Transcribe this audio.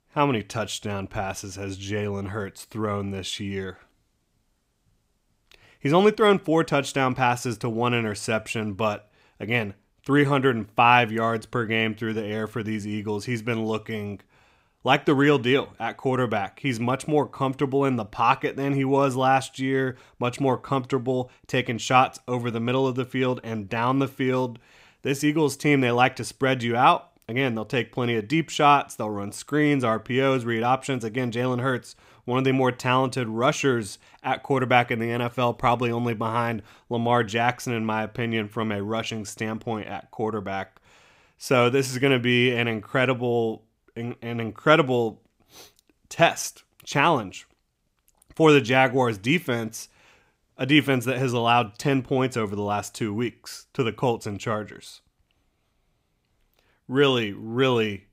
how many touchdown passes has Jalen Hurts thrown this year? He's only thrown four touchdown passes to one interception, but again, 305 yards per game through the air for these Eagles. He's been looking like the real deal at quarterback. He's much more comfortable in the pocket than he was last year, much more comfortable taking shots over the middle of the field and down the field. This Eagles team, they like to spread you out again they'll take plenty of deep shots, they'll run screens, RPOs, read options. Again, Jalen Hurts one of the more talented rushers at quarterback in the NFL, probably only behind Lamar Jackson in my opinion from a rushing standpoint at quarterback. So, this is going to be an incredible an incredible test, challenge for the Jaguars defense, a defense that has allowed 10 points over the last 2 weeks to the Colts and Chargers. Really, really